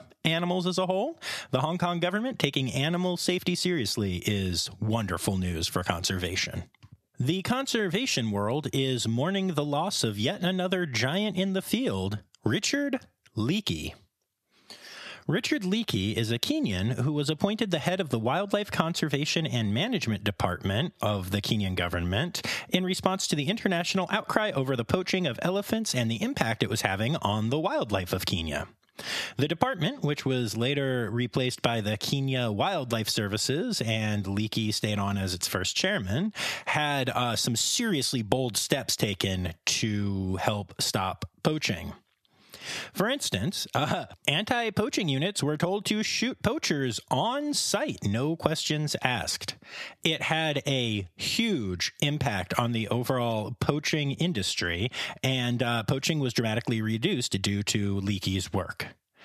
Animals as a whole, the Hong Kong government taking animal safety seriously is wonderful news for conservation. The conservation world is mourning the loss of yet another giant in the field, Richard Leakey. Richard Leakey is a Kenyan who was appointed the head of the Wildlife Conservation and Management Department of the Kenyan government in response to the international outcry over the poaching of elephants and the impact it was having on the wildlife of Kenya the department, which was later replaced by the kenya wildlife services and leakey stayed on as its first chairman, had uh, some seriously bold steps taken to help stop poaching. for instance, uh, anti-poaching units were told to shoot poachers on site, no questions asked. it had a huge impact on the overall poaching industry, and uh, poaching was dramatically reduced due to leakey's work.